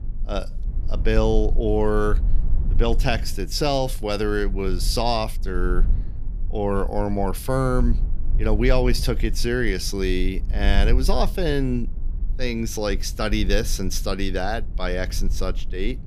A, a bill or the bill text itself, whether it was soft or, or, or more firm, you know, we always took it seriously and it was often things like study this and study that by X and such date